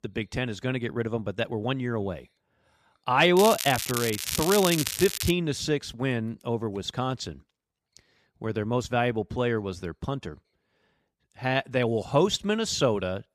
The Big Ten is going to get rid of them, but that we're one year away. Iowa after a thrilling 15 to 6 win over Wisconsin where their most valuable player was their punter. Ha- they will host Minnesota,